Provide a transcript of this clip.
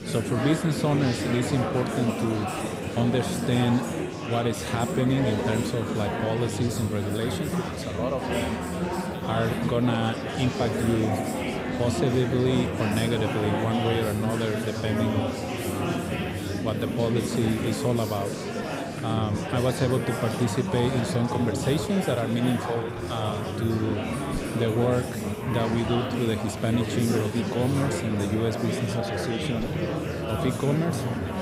So, for business owners, it is important to understand what is happening in terms of like policies and regulations, because a lot of them are gonna impact you. Positively or negatively, one way or another, depending on, on uh, what the policy is all about. Um, I was able to participate in some conversations that are meaningful uh, to the work that we do through the Hispanic Chamber of E commerce and the U.S. Business Association of E